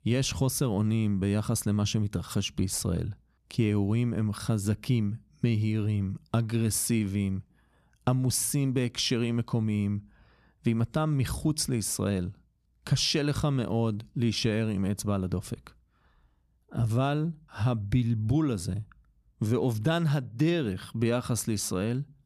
יש חוסר אונים ביחס למה שמתרחש בישראל, כי האירועים הם חזקים, מהירים, אגרסיביים, עמוסים בהקשרים מקומיים, ואם אתה מחוץ לישראל, קשה לך מאוד להישאר עם אצבע על הדופק. אבל הבלבול הזה, ואובדן הדרך ביחס לישראל,